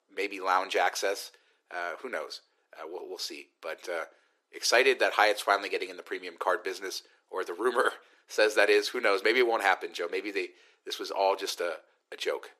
maybe lounge access. Uh, who knows? Uh, we'll, we'll see. But uh, excited that Hyatt's finally getting in the premium card business, or the rumor says that is. Who knows? Maybe it won't happen, Joe. Maybe they. this was all just a, a joke.